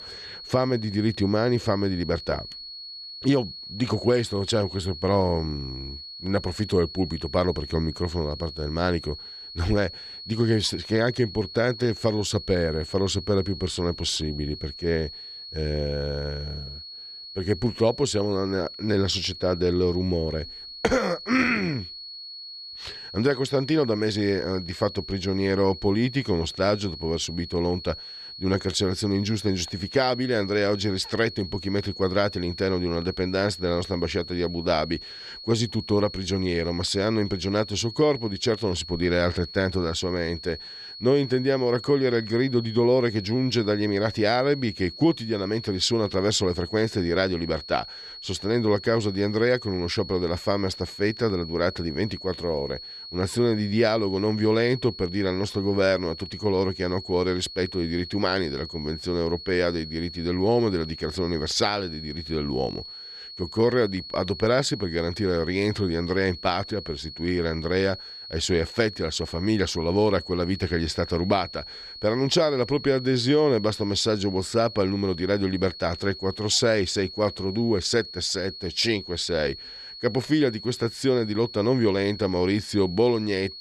Fame di diritti umani, fame di libertà. Io dico questo: cioè, questo però mh, ne approfitto del pulpito, parlo perché ho un microfono da parte del manico. Non è, dico che, che è anche importante farlo sapere, farlo sapere a più persone possibili. Perché eh, perché purtroppo siamo nella, nella società del rumore. Andrea Costantino, da mesi eh, di fatto prigioniero politico, un ostaggio dopo aver subito l'onta di una carcerazione ingiusta e ingiustificabile, Andrea oggi è ristretto in pochi metri quadrati all'interno di una dependenza della nostra ambasciata di Abu Dhabi, quasi tuttora prigioniero, ma se hanno imprigionato il suo corpo, di certo non si può dire altrettanto della sua mente. Noi intendiamo raccogliere il grido di dolore che giunge dagli Emirati Arabi, che quotidianamente risuona attraverso le frequenze di Radio Libertà, sostenendo la causa di Andrea con uno sciopero della fame a staffetta della durata di 24 ore. Un'azione di dialogo non violento per dire al nostro governo e a tutti coloro che hanno a cuore il rispetto dei diritti umani, della Convenzione europea dei diritti dell'uomo e della Dichiarazione universale dei diritti dell'uomo, che occorre adoperarsi per garantire il rientro di Andrea in patria, per restituire Andrea ai suoi affetti, alla sua famiglia, al suo lavoro e a quella vita che gli è stata rubata. Per annunciare la propria adesione, basta un messaggio WhatsApp al numero di Radio Libertà 346-642-7756. Capofiglia di questa azione di lotta non violenta, Maurizio